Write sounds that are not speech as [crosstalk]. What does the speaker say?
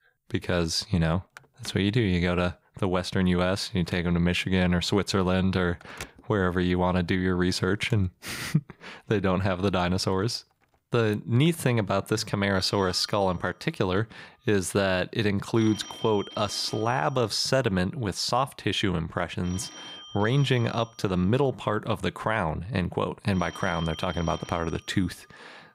because, you know, that's what you do. You go to the Western US and you take them to Michigan or Switzerland or wherever you want to do your research, and [laughs] they don't have the dinosaurs. The neat thing about this Camarasaurus skull in particular is that it includes, quote, a slab of sediment with soft tissue impressions ranging up to the middle part of the crown, end quote. And by crown, they're talking about the part of the tooth.